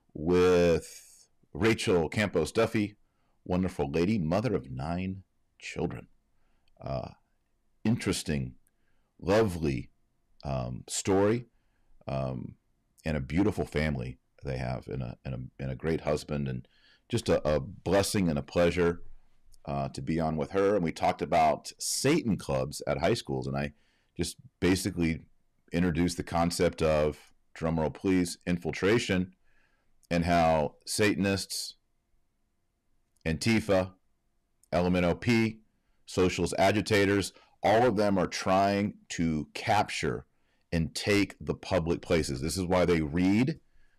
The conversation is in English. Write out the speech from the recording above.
with Rachel Campos Duffy, wonderful lady, mother of nine children. Uh, interesting, lovely um, story, um, and a beautiful family they have, and a, a great husband, and just a, a blessing and a pleasure uh, to be on with her. And we talked about Satan clubs at high schools, and I just basically. Introduce the concept of drumroll, please, infiltration, and how Satanists, Antifa, Elementop, socialist agitators, all of them are trying to capture and take the public places. This is why they read